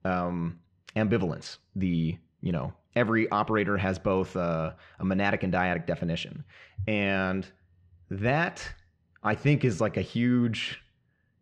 um ambivalence. The, you know, every operator has both a, a monadic and dyadic definition. And that I think is like a huge